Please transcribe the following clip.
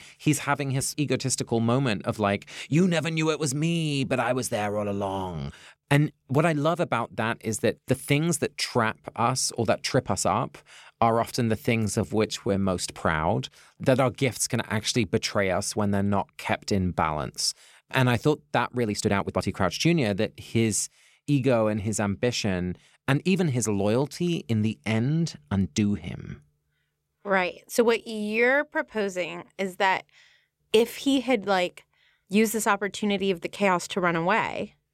he's having his egotistical moment of like, you never knew it was me, but I was there all along. And what I love about that is that the things that trap us or that trip us up are often the things of which we're most proud, that our gifts can actually betray us when they're not kept in balance. And I thought that really stood out with Barty Crouch Jr., that his ego and his ambition. And even his loyalty in the end undo him. Right. So what you're proposing is that if he had like used this opportunity of the chaos to run away